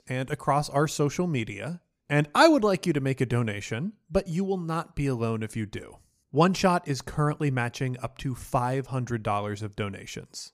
and across our social media, and I would like you to make a donation, but you will not be alone if you do. One Shot is currently matching up to $500 of donations